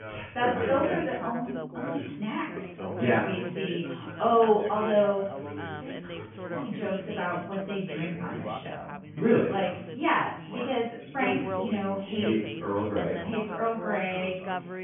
yes, that, the raisin. those are the only snacks that yeah. we see oh although there's constantly jokes about what they drink on this show really like yeah because frank you know hates hates earl gray hates earl gray